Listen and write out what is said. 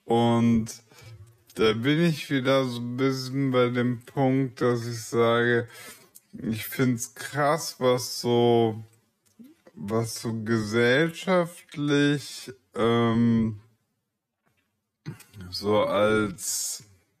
und da bin ich wieder so ein bisschen bei dem Punkt, dass ich sage, ich finde es krass, was so was so gesellschaftlich ähm, so als,